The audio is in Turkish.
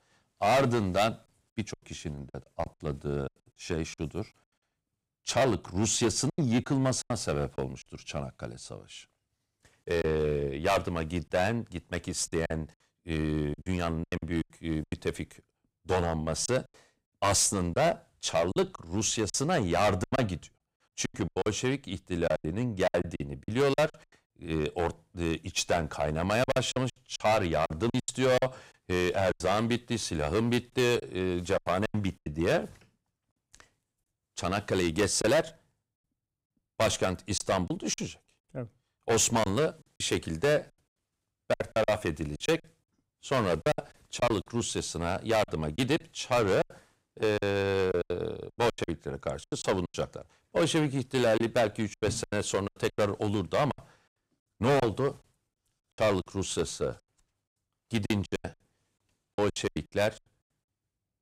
Ardından birçok kişinin de atladığı şey şudur. Çarlık Rusyası'nın yıkılmasına sebep olmuştur Çanakkale Savaşı. E, yardıma giden, gitmek isteyen e, dünyanın en büyük e, mütefik donanması aslında Çarlık Rusya'sına yardıma gidiyor. Çünkü Bolşevik ihtilalinin geldiğini biliyorlar. E, or, e, i̇çten kaynamaya başlamış. Çar yardım istiyor. E, Erzan bitti, silahım bitti, e, cephanem bitti diye. Çanakkale'yi geçseler başkent İstanbul düşecek. Osmanlı bir şekilde bertaraf edilecek. Sonra da Çarlık Rusya'sına yardıma gidip Çar'ı e, Bolşeviklere karşı savunacaklar. Bolşevik ihtilali belki 3-5 sene sonra tekrar olurdu ama ne oldu? Çarlık Rusya'sı gidince Bolşevikler